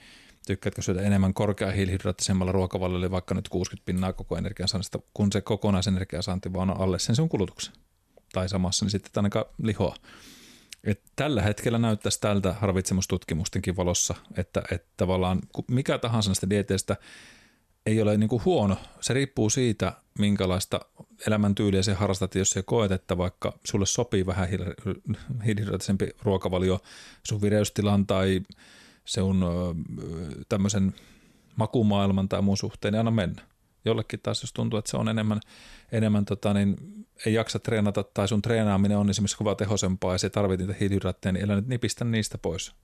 tykkäätkö syödä enemmän korkea hiilihydraattisemmalla ruokavalliolla, vaikka nyt 60 pinnaa koko energiansaannista, kun se kokonaisenergiansaanti vaan on alle sen sun kulutuksen. Tai samassa, niin sitten ainakaan lihoa. Et tällä hetkellä näyttäisi tältä harvitsemustutkimustenkin valossa, että, että, tavallaan mikä tahansa näistä dieteistä ei ole niinku huono. Se riippuu siitä, minkälaista elämäntyyliä se harrastat, jos se koet, että vaikka sulle sopii vähän hiilihydraattisempi ruokavalio sun vireystilan tai se on tämmöisen makumaailman tai muun suhteen, niin aina mennä. Jollekin taas jos tuntuu, että se on enemmän, enemmän tota, niin ei jaksa treenata tai sun treenaaminen on esimerkiksi kova tehosempaa ja se tarvitsee niitä hiilihydraatteja, niin älä nyt nipistä niistä pois,